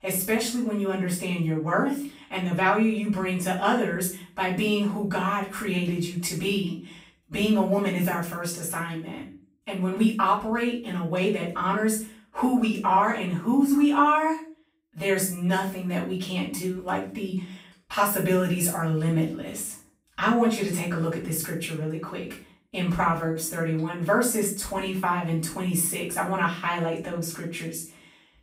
especially when you understand your worth and the value you bring to others by being who God created you to be. Being a woman is our first assignment. And when we operate in a way that honors who we are and whose we are, there's nothing that we can't do. Like the possibilities are limitless. I want you to take a look at this scripture really quick in Proverbs 31, verses 25 and 26. I want to highlight those scriptures.